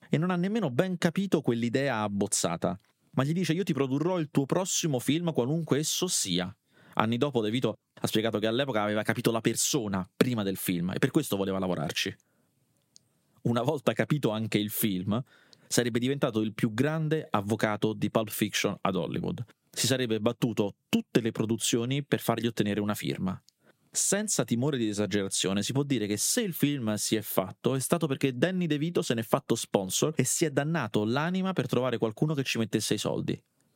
e non ha nemmeno ben capito quell'idea abbozzata. Ma gli dice: Io ti produrrò il tuo prossimo film, qualunque esso sia. Anni dopo, De Vito ha spiegato che all'epoca aveva capito la persona prima del film e per questo voleva lavorarci. Una volta capito anche il film. Sarebbe diventato il più grande avvocato di Pulp Fiction ad Hollywood. Si sarebbe battuto tutte le produzioni per fargli ottenere una firma. Senza timore di esagerazione, si può dire che se il film si è fatto, è stato perché Danny DeVito se n'è fatto sponsor e si è dannato l'anima per trovare qualcuno che ci mettesse i soldi.